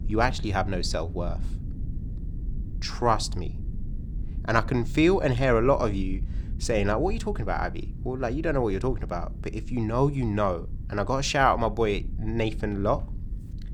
you actually have no self-worth. Trust me. And I can feel and hear a lot of you. Saying like, what are you talking about, Abby? Well, like you don't know what you're talking about. But if you know, you know, and I got a shout out to my boy Nathan Locke